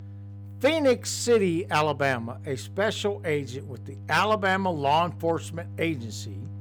Phoenix City, Alabama, a special agent with the Alabama Law Enforcement Agency.